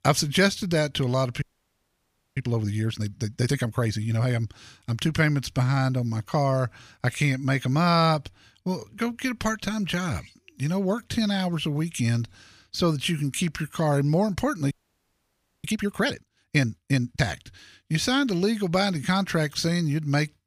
I've suggested that to a lot of people over the years, and they, they, they think I'm crazy. You know, hey, I'm, I'm two payments behind on my car. I can't make them up. Well, go get a part time job. You know, work 10 hours a weekend so that you can keep your car and, more importantly, keep your credit intact. In you signed a legal binding contract saying you'd make